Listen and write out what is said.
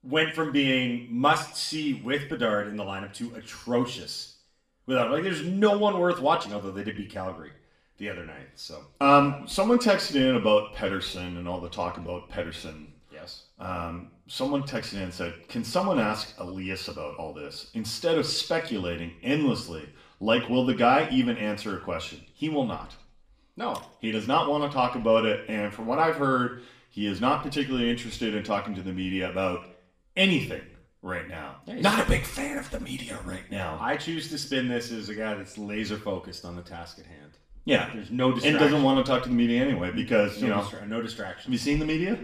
went from being must see with bedard in the lineup to atrocious without like there's no one worth watching although they did beat calgary the other night so yeah. um, someone texted in about pedersen and all the talk about pedersen Yes. Um, someone texted in and said, Can someone ask Elias about all this? Instead of speculating endlessly, like, will the guy even answer a question? He will not. No. He does not want to talk about it. And from what I've heard, he is not particularly interested in talking to the media about anything right now. Yeah, he's not true. a big fan of the media right now. I choose to spin this as a guy that's laser focused on the task at hand. Yeah, there's no distraction. and doesn't want to talk to the media anyway because no you know distra- no distractions. Have you seen the media?